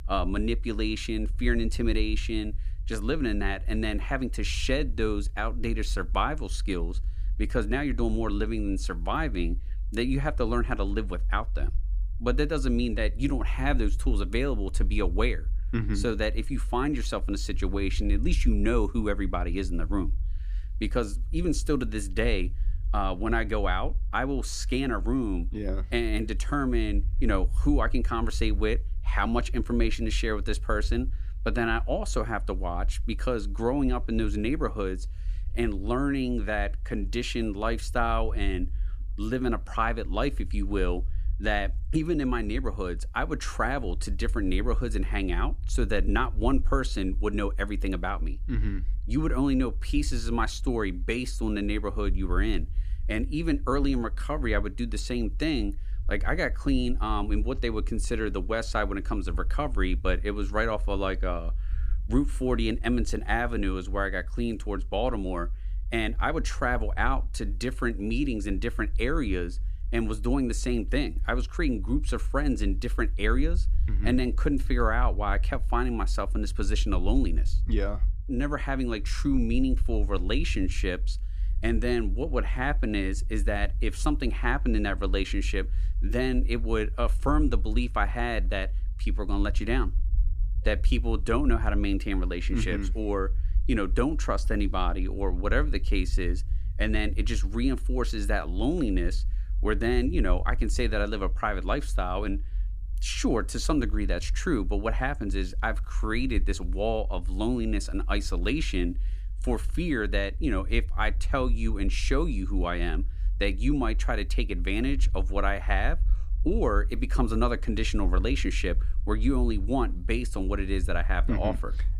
uh, manipulation, fear, and intimidation, just living in that, and then having to shed those outdated survival skills because now you're doing more living than surviving, that you have to learn how to live without them. But that doesn't mean that you don't have those tools available to be aware. Mm-hmm. So that if you find yourself in a situation, at least you know who everybody is in the room. Because even still to this day, uh, when I go out, I will scan a room yeah. and, and determine you know who I can converse with, how much information to share with this person. But then I also have to watch because growing up in those neighborhoods and learning that conditioned lifestyle and living a private life, if you will that even in my neighborhoods i would travel to different neighborhoods and hang out so that not one person would know everything about me mm-hmm. you would only know pieces of my story based on the neighborhood you were in and even early in recovery i would do the same thing like i got clean um, in what they would consider the west side when it comes to recovery but it was right off of like uh, route 40 and Emmonson avenue is where i got clean towards baltimore and i would travel out to different meetings in different areas and was doing the same thing i was creating groups of friends in different areas mm-hmm. and then couldn't figure out why i kept finding myself in this position of loneliness yeah never having like true meaningful relationships and then what would happen is is that if something happened in that relationship then it would affirm the belief i had that people are going to let you down that people don't know how to maintain relationships mm-hmm. or you know don't trust anybody or whatever the case is and then it just reinforces that loneliness where then, you know, I can say that I live a private lifestyle. And sure, to some degree, that's true. But what happens is I've created this wall of loneliness and isolation for fear that, you know, if I tell you and show you who I am, that you might try to take advantage of what I have, or it becomes another conditional relationship where you only want based on what it is that I have mm-hmm. to offer